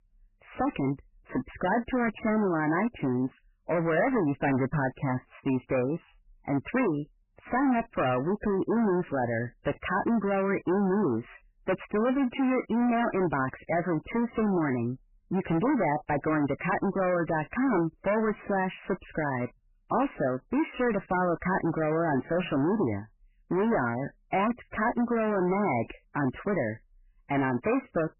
Second, subscribe to our channel on iTunes or wherever you find your podcasts these days. And three, sign up for our weekly e newsletter, The Cotton Grower e News, that's delivered to your email inbox every Tuesday morning. You can do that by going to cottongrower.com forward slash subscribe. Also, be sure to follow Cotton Grower on social media. We are at Cotton Grower Mag on Twitter. And on Facebook,